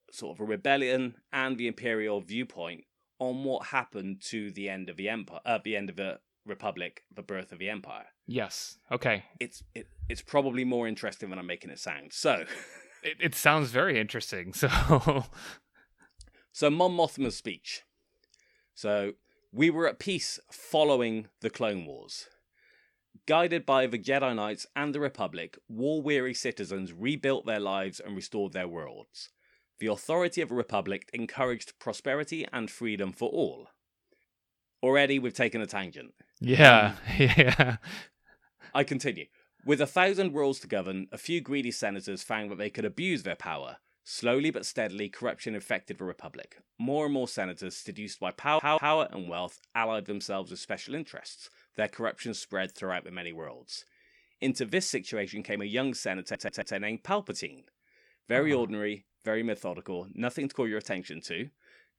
sort of a rebellion and the imperial viewpoint on what happened to the end of the empire, uh, the end of the republic, the birth of the empire. Yes. Okay. It's it, it's probably more interesting than I'm making it sound. So, it, it sounds very interesting. So, so Mon Mothma's speech. So we were at peace following the Clone Wars. Guided by the Jedi Knights and the Republic, war-weary citizens rebuilt their lives and restored their worlds. The authority of the Republic encouraged prosperity and freedom for all. Already, we've taken a tangent. Yeah, um, yeah. I continue. With a thousand worlds to govern, a few greedy senators found that they could abuse their power. Slowly but steadily, corruption affected the Republic. More and more senators, seduced by power and wealth, allied themselves with special interests. Their corruption spread throughout the many worlds. Into this situation came a young senator named Palpatine. Very uh-huh. ordinary, very methodical, nothing to call your attention to,